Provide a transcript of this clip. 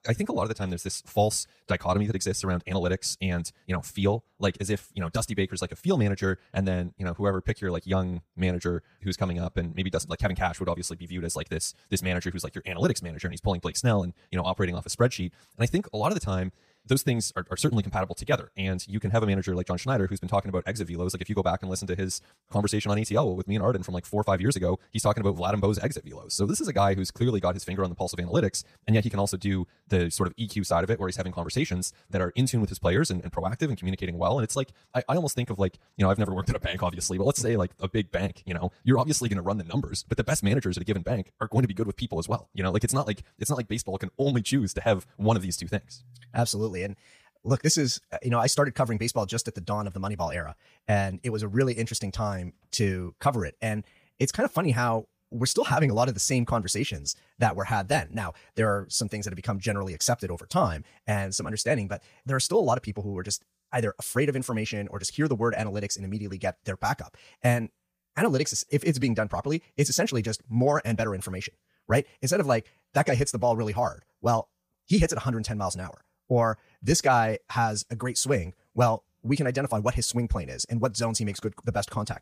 I, I think a lot of the time there's this false dichotomy that exists around analytics and you know feel like as if you know Dusty Baker's like a feel manager, and then you know whoever pick your like young manager who's coming up and maybe doesn't like Kevin Cash would obviously be viewed as like this this manager who's like your analytics manager and he's pulling Blake Snell and you know operating off a spreadsheet and I think a lot of the time those things are, are certainly compatible together and you can have a manager like John Schneider who's been talking about exit velos like if you go back and listen to his conversation on atl with me and arden from like four or five years ago he's talking about vladim bo's exit velos so this is a guy who's clearly got his finger on the pulse of analytics and yet he can also do the sort of eq side of it where he's having conversations that are in tune with his players and, and proactive and communicating well and it's like i, I almost think of like you know, I've never worked at a bank obviously, but let's say like a big bank, you know. You're obviously going to run the numbers, but the best managers at a given bank are going to be good with people as well, you know? Like it's not like it's not like baseball can only choose to have one of these two things. Absolutely. And look, this is you know, I started covering baseball just at the dawn of the Moneyball era, and it was a really interesting time to cover it. And it's kind of funny how we're still having a lot of the same conversations that were had then. Now, there are some things that have become generally accepted over time and some understanding, but there are still a lot of people who are just either afraid of information or just hear the word analytics and immediately get their backup. And analytics, if it's being done properly, it's essentially just more and better information, right? Instead of like, that guy hits the ball really hard. Well, he hits at 110 miles an hour, or this guy has a great swing. Well, we can identify what his swing plane is and what zones he makes good, the best